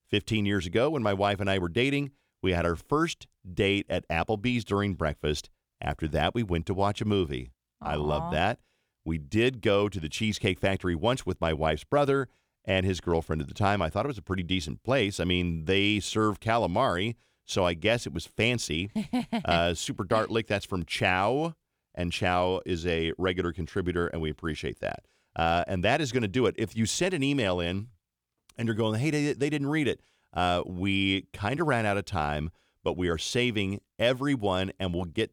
15 years ago, when my wife and I were dating, we had our first date at Applebee's during breakfast. After that, we went to watch a movie. Uh-huh. I love that. We did go to the Cheesecake Factory once with my wife's brother and his girlfriend at the time. I thought it was a pretty decent place. I mean, they serve calamari. So, I guess it was fancy. Uh, super Dart Lick, that's from Chow. And Chow is a regular contributor, and we appreciate that. Uh, and that is going to do it. If you send an email in and you're going, hey, they, they didn't read it, uh, we kind of ran out of time, but we are saving everyone and we'll get